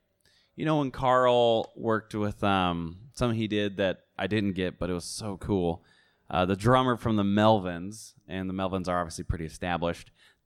you know, when Carl worked with um, something he did that I didn't get, but it was so cool. Uh, the drummer from the Melvins, and the Melvins are obviously pretty established